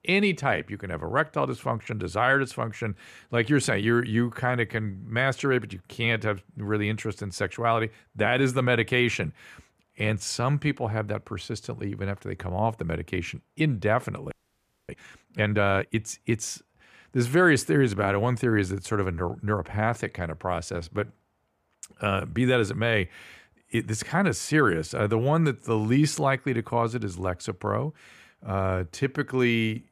any type? You can have erectile dysfunction, desire dysfunction. Like you're saying, you're, you you kind of can masturbate, but you can't have really interest in sexuality. That is the medication, and some people have that persistently even after they come off the medication indefinitely. And uh, it's it's there's various theories about it. One theory is that it's sort of a neuropathic kind of process, but uh, be that as it may. It's kind of serious. Uh, the one that's the least likely to cause it is Lexapro. Uh, typically,